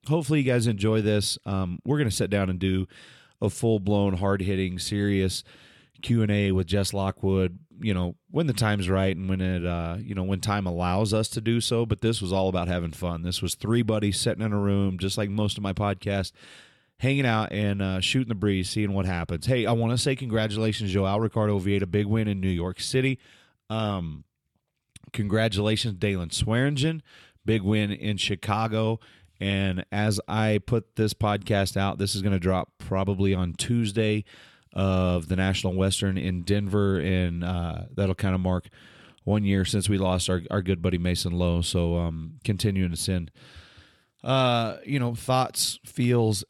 hopefully you guys enjoy this um, we're going to sit down and do a full-blown hard-hitting serious q&a with jess lockwood you know when the time's right and when it uh, you know when time allows us to do so but this was all about having fun this was three buddies sitting in a room just like most of my podcast, hanging out and uh, shooting the breeze seeing what happens hey i want to say congratulations joel ricardo V8, a big win in new york city um, Congratulations, Dalen Swearingen. Big win in Chicago. And as I put this podcast out, this is going to drop probably on Tuesday of the National Western in Denver. And uh, that'll kind of mark one year since we lost our, our good buddy Mason Lowe. So um, continuing to send. Uh, you know, thoughts, feels